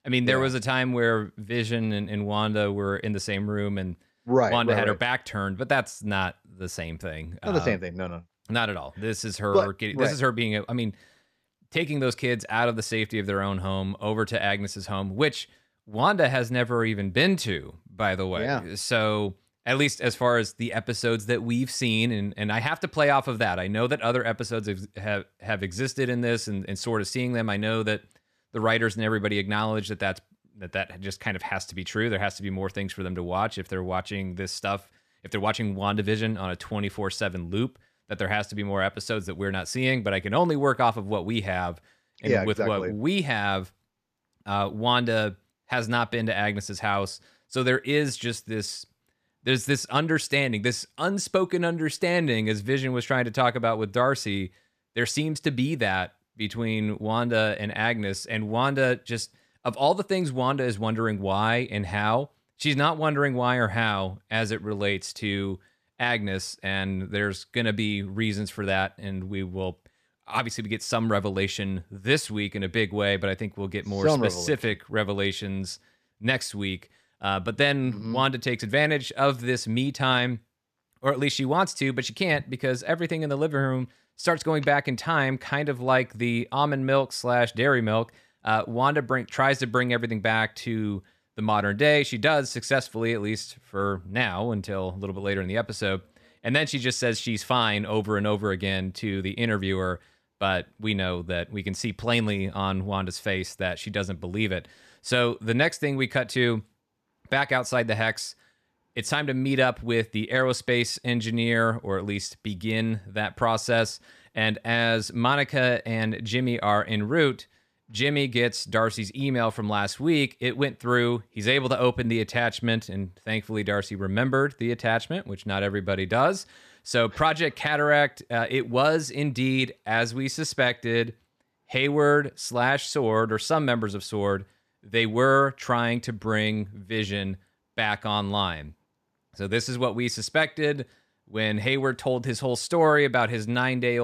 I mean, there was a time where Vision and and Wanda were in the same room and Wanda had her back turned, but that's not the same thing. Not Uh, the same thing. No, no. Not at all. This is her getting, this is her being, I mean, taking those kids out of the safety of their own home over to Agnes's home, which Wanda has never even been to, by the way. So. At least as far as the episodes that we've seen. And, and I have to play off of that. I know that other episodes have have, have existed in this and, and sort of seeing them. I know that the writers and everybody acknowledge that, that's, that that just kind of has to be true. There has to be more things for them to watch if they're watching this stuff. If they're watching WandaVision on a 24 7 loop, that there has to be more episodes that we're not seeing. But I can only work off of what we have. And yeah, with exactly. what we have, uh, Wanda has not been to Agnes's house. So there is just this. There's this understanding, this unspoken understanding as Vision was trying to talk about with Darcy. There seems to be that between Wanda and Agnes and Wanda just of all the things Wanda is wondering why and how. She's not wondering why or how as it relates to Agnes and there's going to be reasons for that and we will obviously we get some revelation this week in a big way, but I think we'll get more some specific revelation. revelations next week. Uh, but then mm-hmm. Wanda takes advantage of this me time, or at least she wants to, but she can't because everything in the living room starts going back in time, kind of like the almond milk slash uh, dairy milk. Wanda bring, tries to bring everything back to the modern day. She does successfully, at least for now until a little bit later in the episode. And then she just says she's fine over and over again to the interviewer. But we know that we can see plainly on Wanda's face that she doesn't believe it. So the next thing we cut to. Back outside the hex, it's time to meet up with the aerospace engineer or at least begin that process. And as Monica and Jimmy are en route, Jimmy gets Darcy's email from last week. It went through, he's able to open the attachment. And thankfully, Darcy remembered the attachment, which not everybody does. So, Project Cataract, uh, it was indeed, as we suspected, Hayward slash Sword or some members of Sword. They were trying to bring Vision back online. So, this is what we suspected when Hayward told his whole story about his nine day